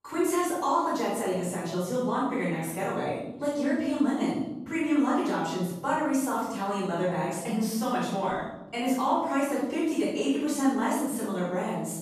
Quince has all the jet-setting essentials you'll want for your next getaway, like European linen premium luggage options, buttery soft Italian leather bags and so much more. And is all priced at 50 to 80% less than similar brands.